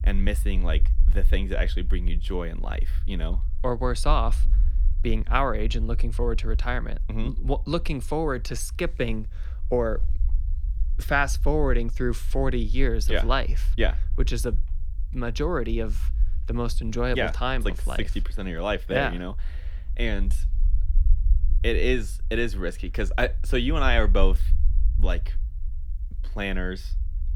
And missing like the things that actually bring you joy in life, you know, or worse off, being our age and looking forward to retirement, mm-hmm. l- looking forward to skipping, or fast forwarding through forty years yeah. of life, yeah, which is a majority of the most enjoyable yeah. time it's of like life, sixty percent of your life there, yeah. you know, and it is it is risky because I so you and I are both like planners